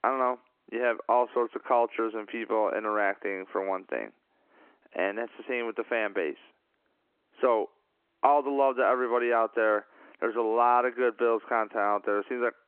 I don't know, you have all sorts of cultures and people interacting for one thing. And that's the same with the fan base. So, all the love to everybody out there. There's a lot of good Bills content out there. It seems like